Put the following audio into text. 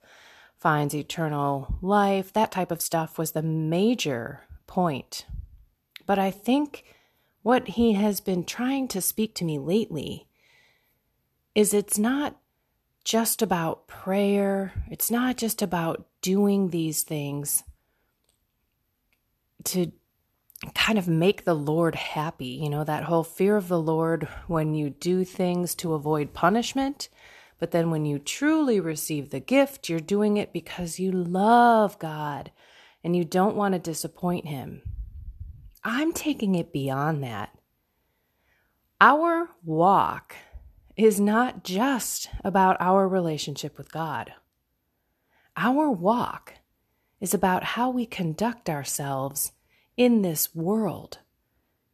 Finds eternal life, that type of stuff was the major point. But I think what he has been trying to speak to me lately is it's not just about prayer. It's not just about doing these things to kind of make the Lord happy. You know, that whole fear of the Lord when you do things to avoid punishment. But then, when you truly receive the gift, you're doing it because you love God and you don't want to disappoint Him. I'm taking it beyond that. Our walk is not just about our relationship with God, our walk is about how we conduct ourselves in this world